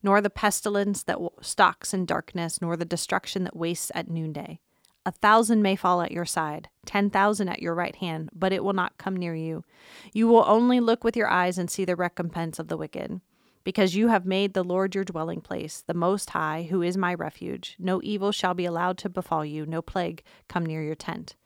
nor the pestilence that stalks in darkness, nor the destruction that wastes at noonday. A thousand may fall at your side, ten thousand at your right hand, but it will not come near you. You will only look with your eyes and see the recompense of the wicked. Because you have made the Lord your dwelling place, the Most High, who is my refuge, no evil shall be allowed to befall you, no plague come near your tent.